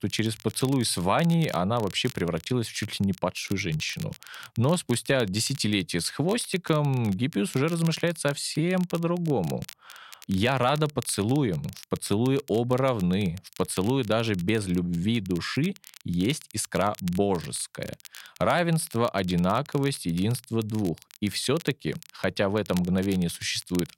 через поцелуй с Ваней она вообще превратилась в чуть ли не падшую женщину. Но спустя десятилетия с хвостиком Гиппиус уже размышляет совсем по-другому. Я рада поцелуем. В поцелуе оба равны. В поцелуе даже без любви души есть искра божеская. Равенство, одинаковость, единство двух. И все-таки, хотя в этом мгновении существует